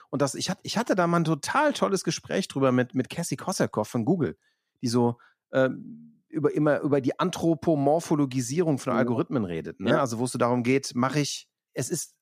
Und das, ich hatte, ich hatte da mal ein total tolles Gespräch drüber mit, mit Cassie Kossakow von Google, die so, ähm, über immer über die Anthropomorphologisierung von Algorithmen redet, ne? Ja. Also wo es so darum geht, mache ich, es ist